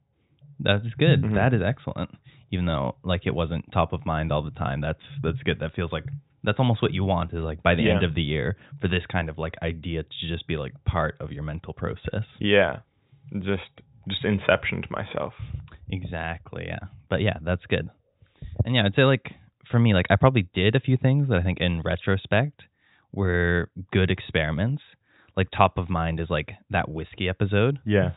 that's good mm-hmm. that is excellent even though like it wasn't top of mind all the time that's that's good that feels like that's almost what you want is like by the yeah. end of the year for this kind of like idea to just be like part of your mental process yeah just just inceptioned myself exactly yeah but yeah that's good and yeah i'd say like for me like i probably did a few things that i think in retrospect were good experiments like top of mind is like that whiskey episode yeah